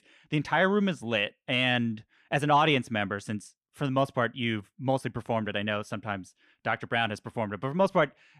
the entire room is lit and as an audience member since for the most part you've mostly performed it I know sometimes Dr. Brown has performed it but for the most part